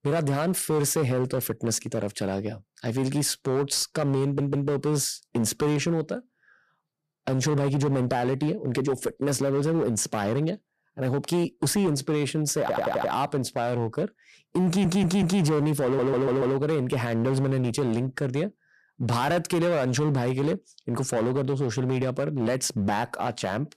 मेरा ध्यान फिर से हेल्थ और फिटनेस की तरफ चला गया आई फील कि स्पोर्ट्स का मेन पर्पज इंस्परेशन होता है अंशुल भाई की जो मैंटेलिटी है उनके जो फिटनेस लेवल्स है वो इंस्पायरिंग है एंड आई होप कि उसी इंस्पिरेशन से आप इंस्पायर होकर इनकी जर्नी फॉलो करें इनके हैंडल्स मैंने नीचे लिंक कर दिया भारत के लिए और अंशुल भाई के लिए इनको फॉलो कर दो सोशल मीडिया पर लेट्स बैक आ चैम्प